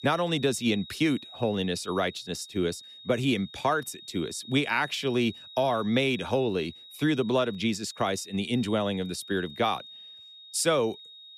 Not only does He impute holiness or righteousness to us, but He imparts it to us. We actually are made holy through the blood of Jesus Christ and in the indwelling of the Spirit of God. So